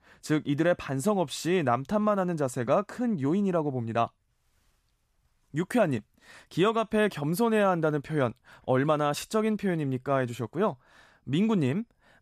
즉 이들의 반성 없이 남탄만 하는 자세가 큰 요인이라고 봅니다. 유쾌아님 기억 앞에 겸손해야 한다는 표현, 얼마나 시적인 표현입니까? 해주셨고요. 민구님,